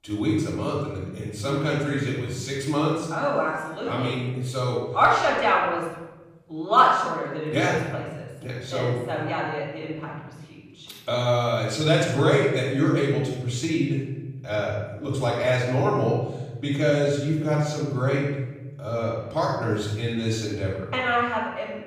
two weeks a month and in, in some yeah. countries it was six months oh absolutely i mean so our shutdown was a lot shorter than in yeah. most places yeah so and so yeah the, the impact was huge uh, so that's great that you're able to proceed uh it looks like as normal because you've got some great uh partners in this endeavor. And I have um,